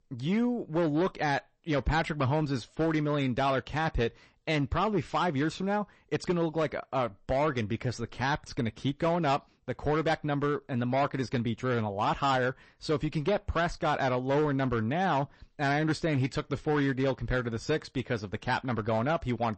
you will look at you know patrick mahomes' $40 million cap hit and probably five years from now it's going to look like a, a bargain because the cap is going to keep going up the quarterback number and the market is going to be driven a lot higher so if you can get prescott at a lower number now and i understand he took the four year deal compared to the six because of the cap number going up he